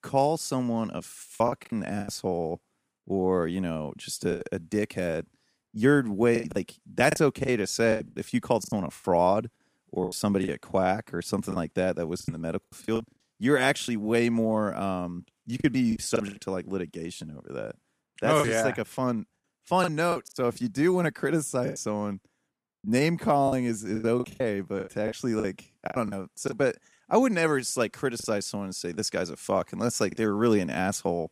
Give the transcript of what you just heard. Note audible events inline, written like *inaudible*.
call someone a fucking asshole or you know just a, a dickhead you're way like that's okay to say but if you called someone a fraud or somebody a quack or something like that that was in the *laughs* medical field you're actually way more um, you could be subject to like litigation over that that's oh, just yeah. like a fun fun note so if you do want to criticize someone name calling is is okay but to actually like i don't know so but I would never just like criticize someone and say this guy's a fuck unless like they're really an asshole.